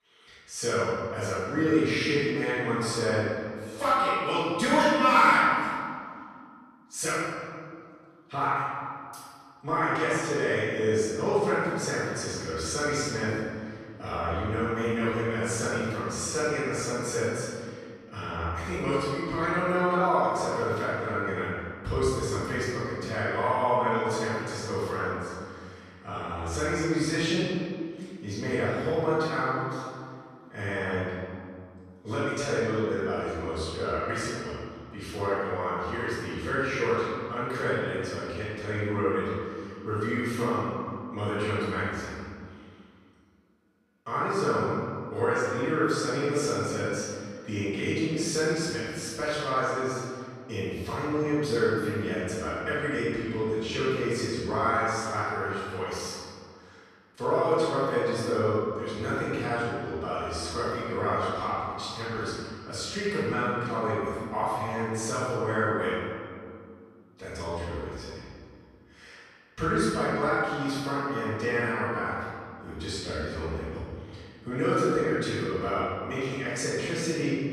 So, as a really shitty man once said, fuck it, we'll do it live. So, hi. My guest today is an old friend from San Francisco, Sonny Smith. Uh, you know may know him as Sonny from Sonny and the Sunsets. Uh, I think most of you probably don't know him at all except for the fact that I'm gonna post this on Facebook and tag all my old San Francisco friends. Uh, Sonny's a musician. He's made a whole bunch of albums and let me tell you a little bit about his most uh, recent one before i go on here is the very short uncredited so i can't tell you who wrote it review from mother jones magazine. on his own or as leader of sunny and the sunsets the engaging sonny smith specializes in finely observed vignettes about everyday people that showcase his wry slackerish voice. For all its rough edges, though, there's nothing casual about his scruffy garage pop which tempers a streak of melancholy with offhand self aware wit. That's all true, I'd say. Produced by Black Keys frontman Dan Auerbach, who just started his own label, who knows a thing or two about making eccentricity